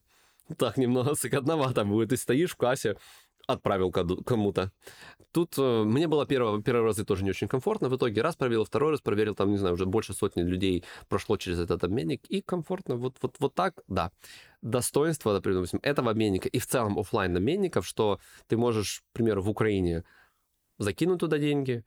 так немного там будет. Ты стоишь в кассе, отправил кому-то. Тут э, мне было первый, первый раз и тоже не очень комфортно. В итоге раз проверил, второй раз проверил, там, не знаю, уже больше сотни людей прошло через этот обменник. И комфортно вот, вот, вот так, да. Достоинство, допустим, этого обменника и в целом офлайн обменников, что ты можешь, например, в Украине закинуть туда деньги,